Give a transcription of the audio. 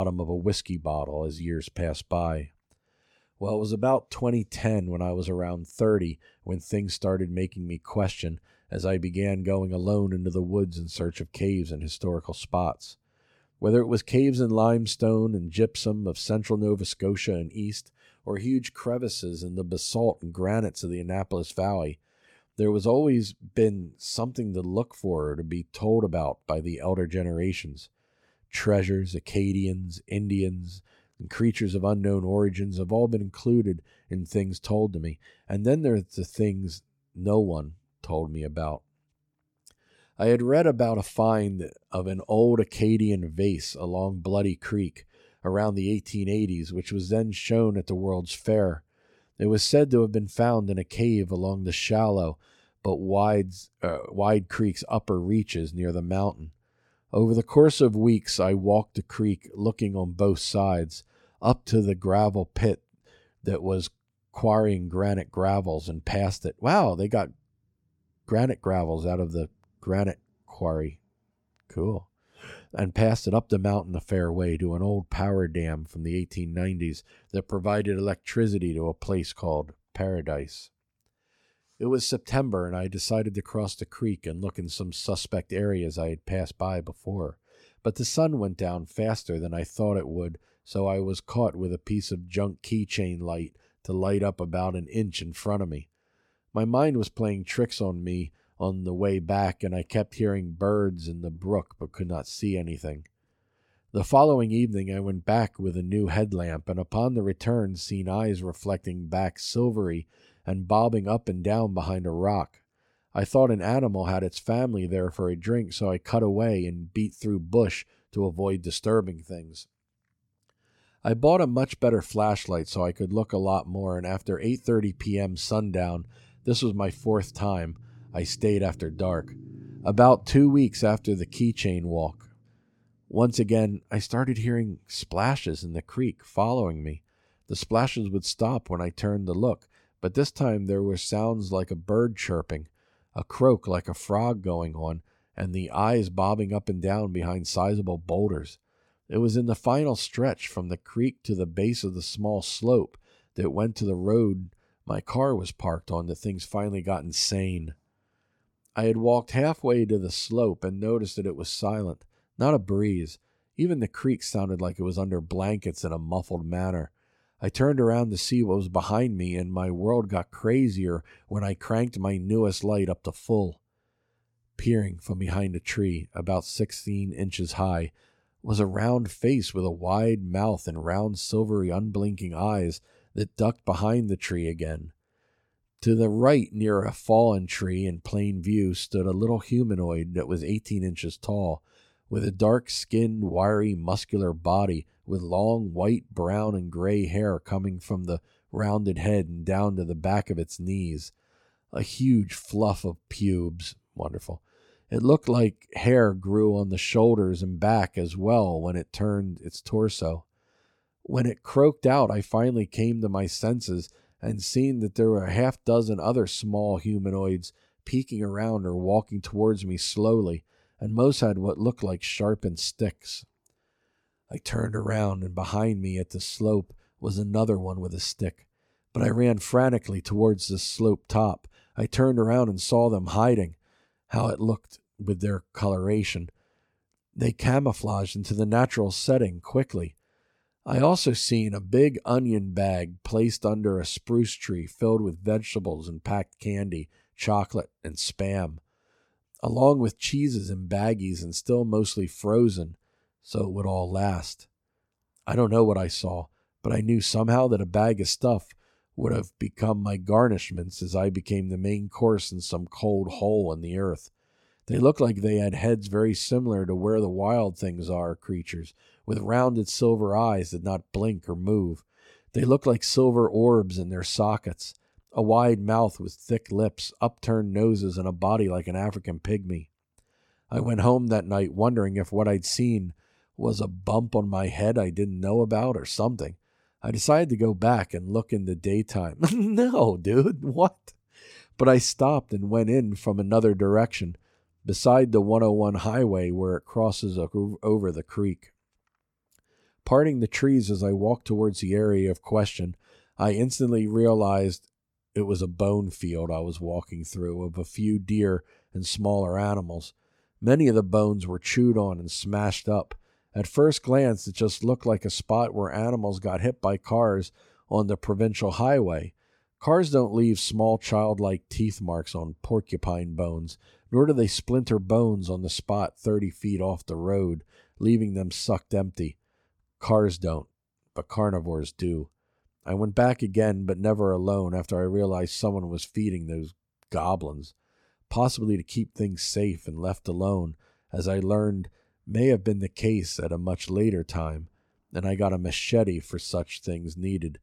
of a whiskey bottle as years passed by well it was about 2010 when i was around 30 when things started making me question as i began going alone into the woods in search of caves and historical spots whether it was caves in limestone and gypsum of central nova scotia and east or huge crevices in the basalt and granites of the annapolis valley. there was always been something to look for or to be told about by the elder generations treasures acadians indians and creatures of unknown origins have all been included in things told to me and then there's the things no one told me about i had read about a find of an old acadian vase along bloody creek around the 1880s which was then shown at the world's fair it was said to have been found in a cave along the shallow but wide uh, wide creek's upper reaches near the mountain over the course of weeks i walked the creek looking on both sides up to the gravel pit that was quarrying granite gravels and past it wow they got Granite gravels out of the granite quarry. Cool. And passed it up the mountain a fair way to an old power dam from the 1890s that provided electricity to a place called Paradise. It was September, and I decided to cross the creek and look in some suspect areas I had passed by before. But the sun went down faster than I thought it would, so I was caught with a piece of junk keychain light to light up about an inch in front of me my mind was playing tricks on me on the way back and i kept hearing birds in the brook but could not see anything the following evening i went back with a new headlamp and upon the return seen eyes reflecting back silvery and bobbing up and down behind a rock i thought an animal had its family there for a drink so i cut away and beat through bush to avoid disturbing things i bought a much better flashlight so i could look a lot more and after 8:30 p.m. sundown this was my fourth time I stayed after dark, about two weeks after the keychain walk. Once again, I started hearing splashes in the creek following me. The splashes would stop when I turned to look, but this time there were sounds like a bird chirping, a croak like a frog going on, and the eyes bobbing up and down behind sizable boulders. It was in the final stretch from the creek to the base of the small slope that went to the road. My car was parked on, the things finally got insane. I had walked halfway to the slope and noticed that it was silent, not a breeze. Even the creek sounded like it was under blankets in a muffled manner. I turned around to see what was behind me, and my world got crazier when I cranked my newest light up to full. Peering from behind a tree, about 16 inches high, was a round face with a wide mouth and round, silvery, unblinking eyes. That ducked behind the tree again. To the right, near a fallen tree in plain view, stood a little humanoid that was 18 inches tall, with a dark skinned, wiry, muscular body, with long white, brown, and gray hair coming from the rounded head and down to the back of its knees. A huge fluff of pubes. Wonderful. It looked like hair grew on the shoulders and back as well when it turned its torso. When it croaked out, I finally came to my senses and seen that there were a half dozen other small humanoids peeking around or walking towards me slowly, and most had what looked like sharpened sticks. I turned around, and behind me at the slope was another one with a stick. But I ran frantically towards the slope top. I turned around and saw them hiding. How it looked with their coloration! They camouflaged into the natural setting quickly i also seen a big onion bag placed under a spruce tree filled with vegetables and packed candy chocolate and spam along with cheeses and baggies and still mostly frozen so it would all last i don't know what i saw but i knew somehow that a bag of stuff would have become my garnishments as i became the main course in some cold hole in the earth they looked like they had heads very similar to where the wild things are creatures, with rounded silver eyes that did not blink or move. They looked like silver orbs in their sockets, a wide mouth with thick lips, upturned noses, and a body like an African pygmy. I went home that night wondering if what I'd seen was a bump on my head I didn't know about or something. I decided to go back and look in the daytime. no, dude, what? But I stopped and went in from another direction. Beside the 101 highway where it crosses over the creek. Parting the trees as I walked towards the area of question, I instantly realized it was a bone field I was walking through of a few deer and smaller animals. Many of the bones were chewed on and smashed up. At first glance, it just looked like a spot where animals got hit by cars on the provincial highway. Cars don't leave small childlike teeth marks on porcupine bones. Nor do they splinter bones on the spot 30 feet off the road, leaving them sucked empty. Cars don't, but carnivores do. I went back again, but never alone, after I realized someone was feeding those goblins, possibly to keep things safe and left alone, as I learned may have been the case at a much later time. And I got a machete for such things needed,